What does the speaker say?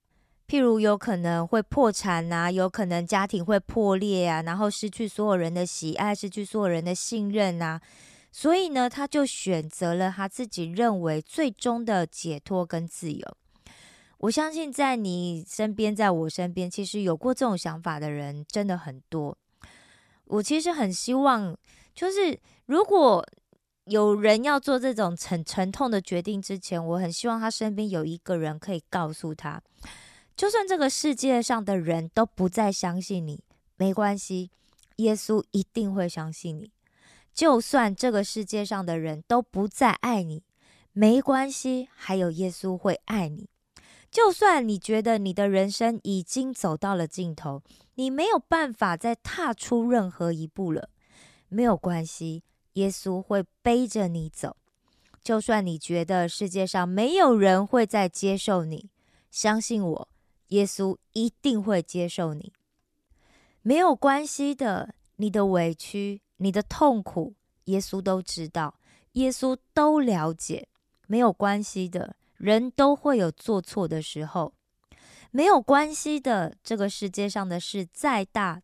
譬如有可能会破产呐、啊，有可能家庭会破裂啊，然后失去所有人的喜爱，失去所有人的信任啊，所以呢，他就选择了他自己认为最终的解脱跟自由。我相信在你身边，在我身边，其实有过这种想法的人真的很多。我其实很希望，就是如果有人要做这种沉沉痛的决定之前，我很希望他身边有一个人可以告诉他。就算这个世界上的人都不再相信你，没关系，耶稣一定会相信你。就算这个世界上的人都不再爱你，没关系，还有耶稣会爱你。就算你觉得你的人生已经走到了尽头，你没有办法再踏出任何一步了，没有关系，耶稣会背着你走。就算你觉得世界上没有人会再接受你，相信我。耶稣一定会接受你，没有关系的。你的委屈，你的痛苦，耶稣都知道，耶稣都了解。没有关系的，人都会有做错的时候。没有关系的，这个世界上的事再大